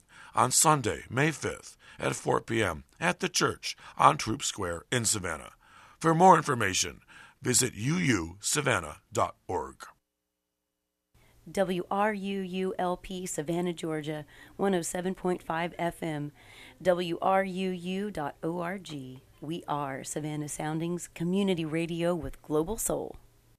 on Sunday, May 5th at 4 p.m. at the church on Troop Square in Savannah. For more information, visit uusavannah.org. W-R-U-U-L-P, Savannah, Georgia, 107.5 FM, wruu.org. We are Savannah Soundings Community Radio with Global Soul.